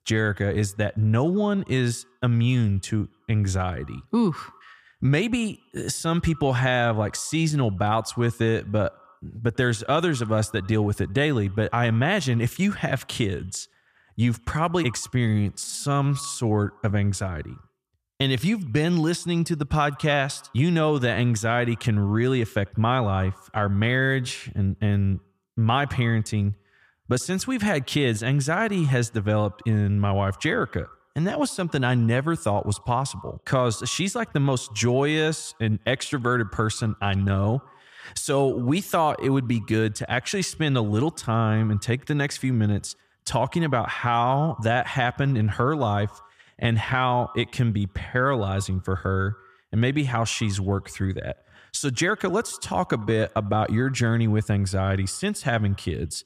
Jerrica is that no one is immune to anxiety. Ooh. Maybe some people have like seasonal bouts with it, but but there's others of us that deal with it daily, but I imagine if you have kids, you've probably experienced some sort of anxiety and if you've been listening to the podcast you know that anxiety can really affect my life our marriage and, and my parenting but since we've had kids anxiety has developed in my wife jerica and that was something i never thought was possible cause she's like the most joyous and extroverted person i know so we thought it would be good to actually spend a little time and take the next few minutes talking about how that happened in her life and how it can be paralyzing for her and maybe how she's worked through that so jerica let's talk a bit about your journey with anxiety since having kids